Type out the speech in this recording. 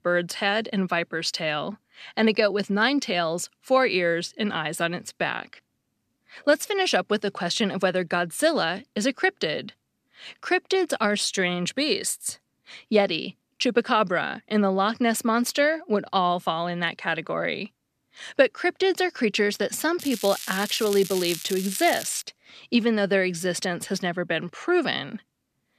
bird's head and viper's tail, and a goat with nine tails, four ears, and eyes on its back. Let's finish up with the question of whether Godzilla is a cryptid. Cryptids are strange beasts. Yeti, Chupacabra, and the Loch Ness Monster would all fall in that category. But cryptids are creatures that some people actually believe to exist, even though their existence has never been proven.